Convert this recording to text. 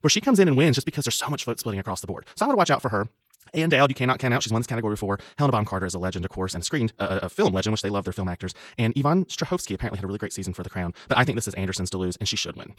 where she comes in and wins just because there's so much vote splitting across the board. So I would watch out for her. And Dowd, you cannot count out. She's won this category before. Helena Bonham Carter is a legend, of course, and a, screened, a a film legend, which they love their film actors. And Yvonne Strahovski apparently had a really great season for the crown, but I think this is Anderson's to lose, and she should win.